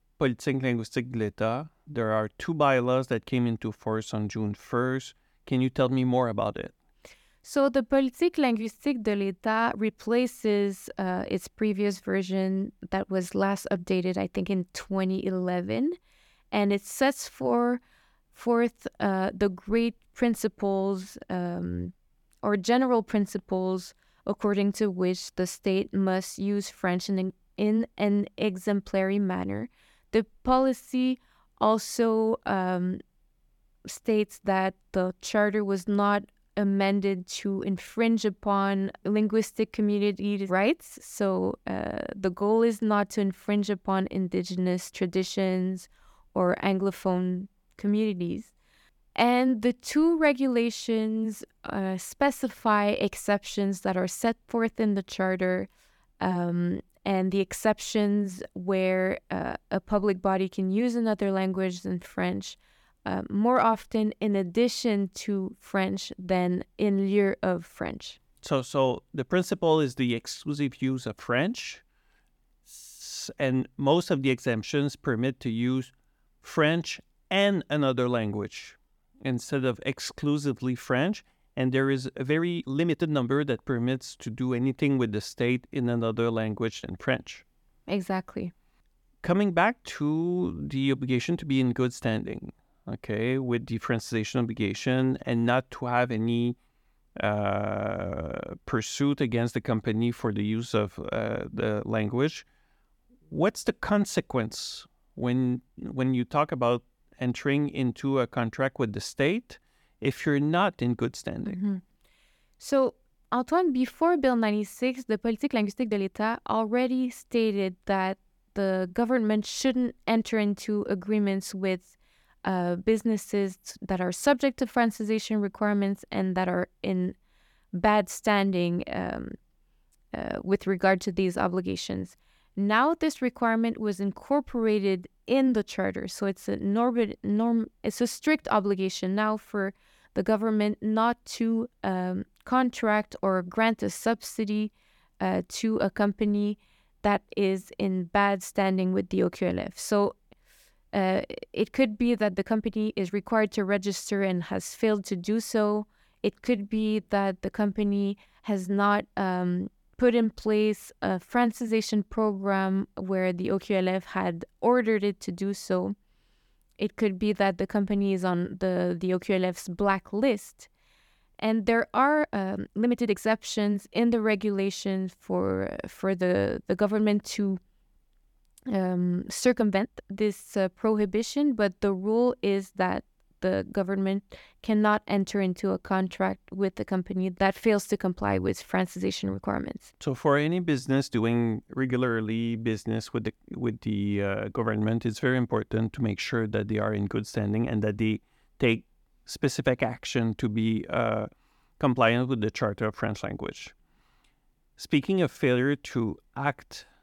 Politique Linguistique de l'État, there are two bylaws that came into force on June 1st. Can you tell me more about it? So the Politique Linguistique de l'État replaces uh, its previous version that was last updated, I think, in 2011. And it sets forth for uh, the great principles um, mm-hmm. or general principles according to which the state must use French in, in an exemplary manner. The policy also um, states that the Charter was not amended to infringe upon linguistic community rights. So, uh, the goal is not to infringe upon indigenous traditions or Anglophone communities. And the two regulations uh, specify exceptions that are set forth in the Charter. Um, and the exceptions where uh, a public body can use another language than french uh, more often in addition to french than in lieu of french so so the principle is the exclusive use of french and most of the exemptions permit to use french and another language instead of exclusively french and there is a very limited number that permits to do anything with the state in another language than French. Exactly. Coming back to the obligation to be in good standing, okay, with the Frenchization obligation and not to have any uh, pursuit against the company for the use of uh, the language, what's the consequence when, when you talk about entering into a contract with the state? If you're not in good standing. Mm-hmm. So, Antoine, before Bill 96, the Politique Linguistique de l'État already stated that the government shouldn't enter into agreements with uh, businesses that are subject to francisation requirements and that are in bad standing um, uh, with regard to these obligations. Now this requirement was incorporated in the charter, so it's a norm. norm it's a strict obligation now for the government not to um, contract or grant a subsidy uh, to a company that is in bad standing with the OQLF. So uh, it could be that the company is required to register and has failed to do so. It could be that the company has not. Um, put in place a francization program where the OQLF had ordered it to do so. It could be that the company is on the, the OQLF's blacklist. And there are um, limited exceptions in the regulations for for the, the government to um, circumvent this uh, prohibition. But the rule is that the government cannot enter into a contract with the company that fails to comply with francization requirements. So, for any business doing regularly business with the, with the uh, government, it's very important to make sure that they are in good standing and that they take specific action to be uh, compliant with the Charter of French Language. Speaking of failure to act,